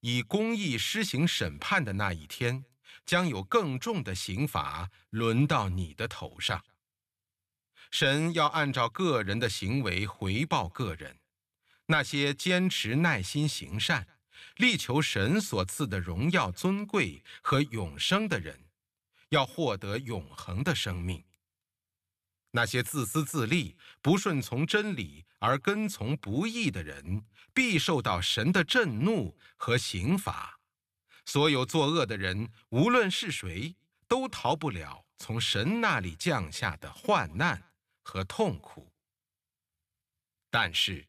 以公义施行审判的那一天，将有更重的刑罚轮到你的头上。神要按照个人的行为回报个人。那些坚持耐心行善、力求神所赐的荣耀、尊贵和永生的人。要获得永恒的生命。那些自私自利、不顺从真理而跟从不义的人，必受到神的震怒和刑罚。所有作恶的人，无论是谁，都逃不了从神那里降下的患难和痛苦。但是